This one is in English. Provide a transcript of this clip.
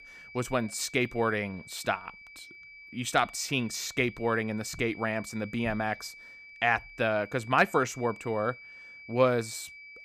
was when skateboarding stopped. You stopped seeing skateboarding and the skate ramps and the BMX at the. Because my first Warp Tour was,